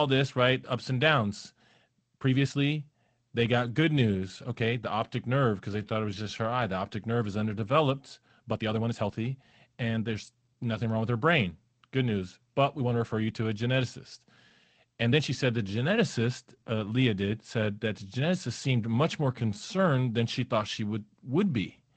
this right, ups and downs. Previously, they got good news. Okay, the optic nerve because they thought it was just her eye. The optic nerve is underdeveloped, but the other one is healthy, and there's nothing wrong with her brain. Good news, but we want to refer you to a geneticist and then she said the geneticist uh, leah did said that the geneticist seemed much more concerned than she thought she would would be